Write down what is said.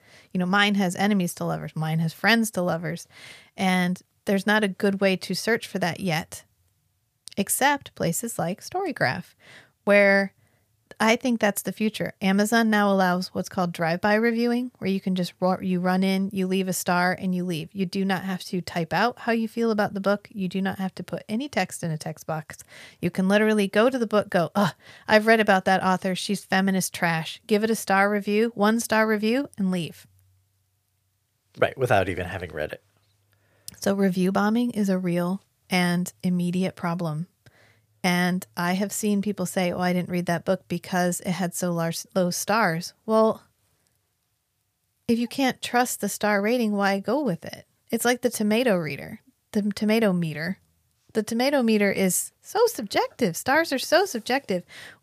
you know mine has enemies to lovers mine has friends to lovers and there's not a good way to search for that yet except places like storygraph where i think that's the future amazon now allows what's called drive-by reviewing where you can just you run in you leave a star and you leave you do not have to type out how you feel about the book you do not have to put any text in a text box you can literally go to the book go uh oh, i've read about that author she's feminist trash give it a star review one star review and leave right without even having read it so review bombing is a real and immediate problem. And I have seen people say, Oh, I didn't read that book because it had so large, low stars. Well, if you can't trust the star rating, why go with it? It's like the tomato reader, the tomato meter. The tomato meter is so subjective. Stars are so subjective.